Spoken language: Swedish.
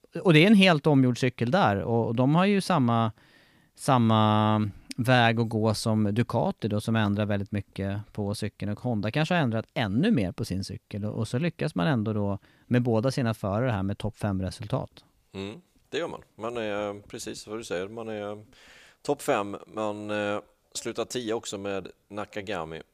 och det är en helt omgjord cykel där och de har ju samma Samma väg att gå som Ducati då som ändrar väldigt mycket på cykeln och Honda kanske har ändrat ännu mer på sin cykel och så lyckas man ändå då med båda sina förare här med topp fem resultat. Mm, det gör man. Man är precis som du säger, man är topp fem, man eh, slutar tio också med Nakagami